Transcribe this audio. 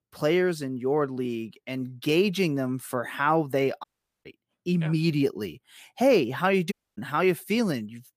players in your league and gauging them for how they operate immediately yeah. hey how you doing how you feeling